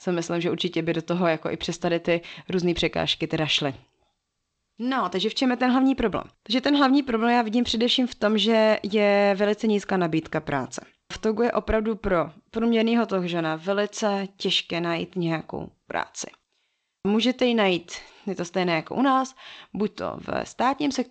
se myslím, že určitě by do toho jako i přestaly ty různé překážky, teda šly. No, takže v čem je ten hlavní problém? Takže ten hlavní problém já vidím především v tom, že je velice nízká nabídka práce. V Togu je opravdu pro průměrný žena velice těžké najít nějakou práci. Můžete ji najít, je to stejné jako u nás, buď to v státním